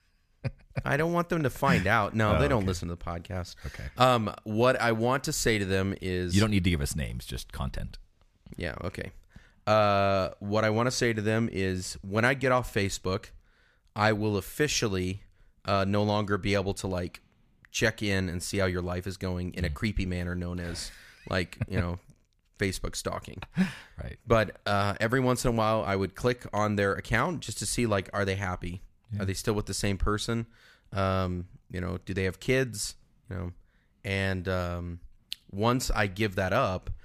i don't want them to find out no oh, they don't okay. listen to the podcast okay um, what i want to say to them is you don't need to give us names just content yeah okay uh, what i want to say to them is when i get off facebook I will officially uh, no longer be able to like check in and see how your life is going in a creepy manner known as like, you know, Facebook stalking. Right. But uh, every once in a while, I would click on their account just to see like, are they happy? Yeah. Are they still with the same person? Um, you know, do they have kids? You know, and um, once I give that up,